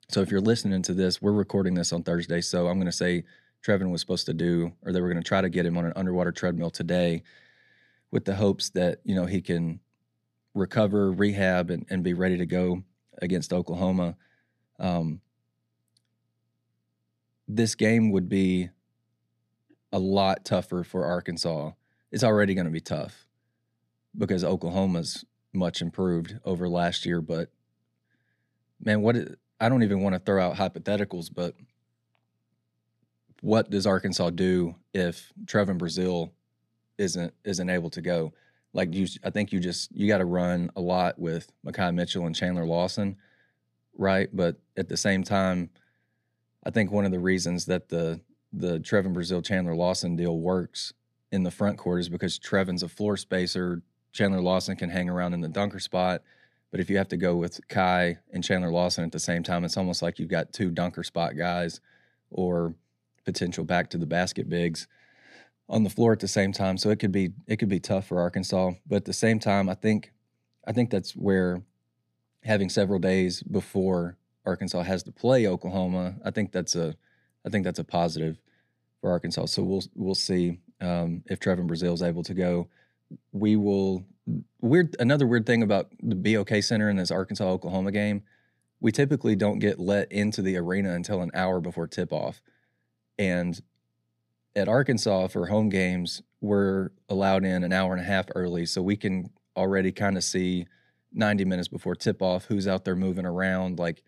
So, if you're listening to this, we're recording this on Thursday. So I'm going to say Trevin was supposed to do, or they were going to try to get him on an underwater treadmill today, with the hopes that you know he can. Recover, rehab, and, and be ready to go against Oklahoma. Um, this game would be a lot tougher for Arkansas. It's already going to be tough because Oklahoma's much improved over last year. But man, what is, I don't even want to throw out hypotheticals, but what does Arkansas do if Trevin Brazil isn't isn't able to go? Like you, I think you just you got to run a lot with Makai Mitchell and Chandler Lawson, right? But at the same time, I think one of the reasons that the the Trevin Brazil Chandler Lawson deal works in the front court is because Trevin's a floor spacer. Chandler Lawson can hang around in the dunker spot, but if you have to go with Kai and Chandler Lawson at the same time, it's almost like you've got two dunker spot guys, or potential back to the basket bigs on the floor at the same time so it could be it could be tough for arkansas but at the same time i think i think that's where having several days before arkansas has to play oklahoma i think that's a i think that's a positive for arkansas so we'll we'll see um, if trevin brazil is able to go we will weird another weird thing about the bok center in this arkansas-oklahoma game we typically don't get let into the arena until an hour before tip-off and at Arkansas for home games, we're allowed in an hour and a half early. So we can already kind of see 90 minutes before tip off who's out there moving around. Like